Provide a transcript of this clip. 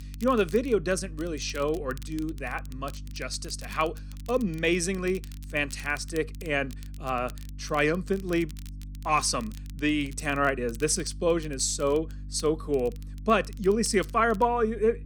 you know the video doesn't really show or do that much justice to how amazingly fantastic and uh, triumphantly awesome the tannerite is this explosion is so so cool but you only see a fireball it,